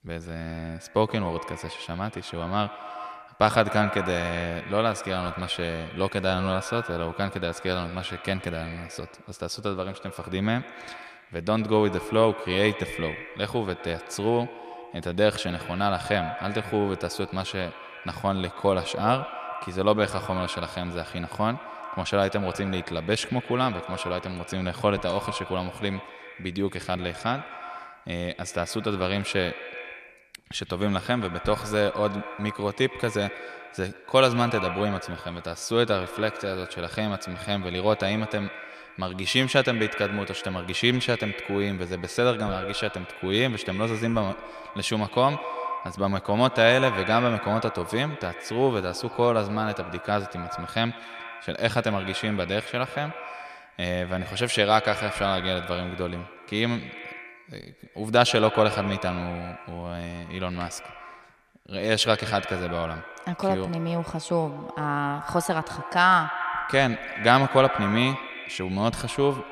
באיזה spoken word כזה ששמעתי, שהוא אמר, הפחד כאן כדי לא להזכיר לנו את מה שלא כדאי לנו לעשות, אלא הוא כאן כדי להזכיר לנו את מה שכן כדאי לנו לעשות. אז תעשו את הדברים שאתם מפחדים מהם, ו-Don't go with the flow, create the flow. לכו ותעצרו את הדרך שנכונה לכם. אל תלכו ותעשו את מה ש... נכון לכל השאר, כי זה לא בהכרח חומר שלכם, זה הכי נכון. כמו שלא הייתם רוצים להתלבש כמו כולם, וכמו שלא הייתם רוצים לאכול את האוכל שכולם אוכלים בדיוק אחד לאחד, אז תעשו את הדברים ש... שטובים לכם, ובתוך זה עוד מיקרו-טיפ כזה, זה כל הזמן תדברו עם עצמכם, ותעשו את הרפלקציה הזאת שלכם עם עצמכם, ולראות האם אתם מרגישים שאתם בהתקדמות, או שאתם מרגישים שאתם תקועים, וזה בסדר גם להרגיש שאתם תקועים, ושאתם לא זזים ב... לשום מקום. אז במקומות האלה, וגם במקומות הטובים, תעצרו ותעשו כל הזמן את הבדיקה הזאת עם עצמכם, של איך אתם מרגישים בדרך שלכם. ואני חושב שרק ככה אפשר להגיע לדברים גדולים. כי אם... עובדה שלא כל אחד מאיתנו הוא, הוא... אילון מאסק. יש רק אחד כזה בעולם. הכל הוא... הפנימי הוא חשוב. החוסר הדחקה... כן, גם הכל הפנימי, שהוא מאוד חשוב,